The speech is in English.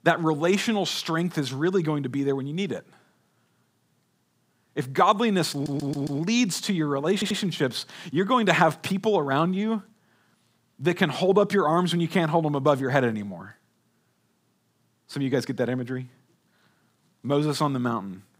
that relational strength is really going to be there when you need it. If godliness leads to your relationships, you're going to have people around you that can hold up your arms when you can't hold them above your head anymore. Some of you guys get that imagery? Moses on the mountain,